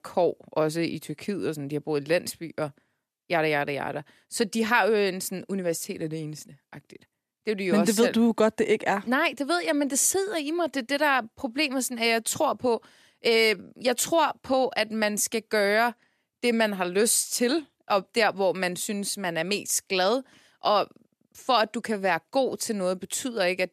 også i Tyrkiet. Og sådan. De har boet i landsbyer. Yada, yada, yada. Så de har jo en sådan, universitet af det eneste. Det de jo men også det ved selv. du godt, det ikke er. Nej, det ved jeg, men det sidder i mig. Det det, der er problemet, sådan, at jeg tror på, øh, jeg tror på, at man skal gøre... Det, man har lyst til, og der, hvor man synes, man er mest glad. Og for at du kan være god til noget, betyder ikke, at